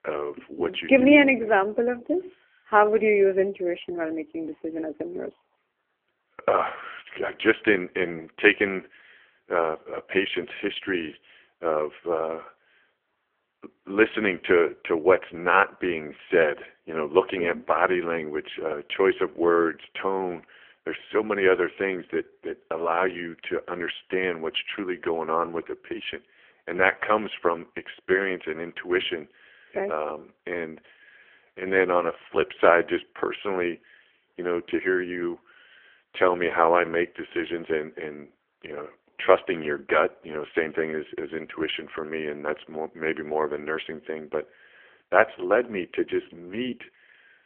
of what you give do. me an example of this How would you use intuition while making decision as a nurse uh, just in in taking uh, a patient 's history of uh, Listening to to what's not being said, you know, looking mm-hmm. at body language, uh, choice of words, tone. There's so many other things that that allow you to understand what's truly going on with a patient, and that comes from experience and intuition. Right. Um, and and then on a flip side, just personally, you know, to hear you tell me how I make decisions and and you know trusting your gut, you know, same thing as, as intuition for me. And that's more, maybe more of a nursing thing, but that's led me to just meet